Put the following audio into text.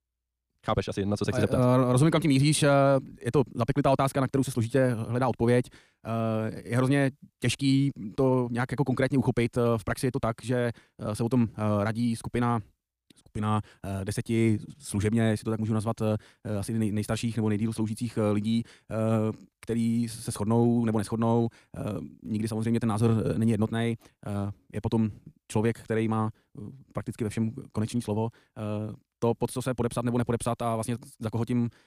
chápeš asi, na co se chci zeptat. Je, uh, rozumím, kam tím míříš. Uh, je to zapeklitá otázka, na kterou se složitě hledá odpověď. Uh, je hrozně těžký to nějak jako konkrétně uchopit. V praxi je to tak, že se o tom radí skupina, skupina deseti služebně, jestli to tak můžu nazvat, asi nejstarších nebo nejdíl sloužících lidí, který se shodnou nebo neschodnou. Nikdy samozřejmě ten názor není jednotný. Je potom člověk, který má uh, prakticky ve všem konečný slovo. Uh, to, pod co se podepsat nebo nepodepsat a vlastně za koho, tím,